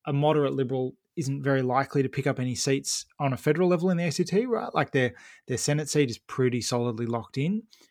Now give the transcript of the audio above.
a moderate Liberal isn't very likely to pick up any seats on a federal level in the ACT, right? Like their their Senate seat is pretty solidly locked in.